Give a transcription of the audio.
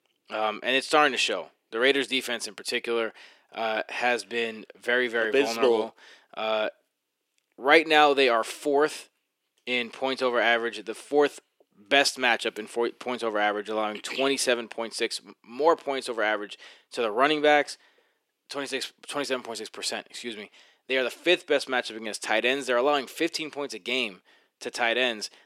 and it's starting to show. The Raiders defense in particular uh, has been very, very Obiscible. vulnerable. Uh, right now, they are fourth in points over average, the fourth best matchup in four points over average, allowing 27.6 more points over average to the running backs. 27.6%, excuse me. They are the fifth best matchup against tight ends they're allowing 15 points a game to tight ends